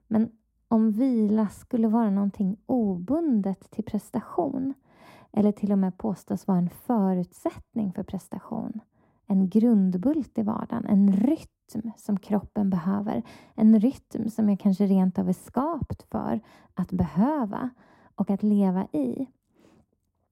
Men om vila skulle vara någonting obundet till prestation eller till och med påstås vara en förutsättning för prestation en grundbult i vardagen, en rytm som kroppen behöver en rytm som jag kanske rentav är skapt för att behöva och att leva i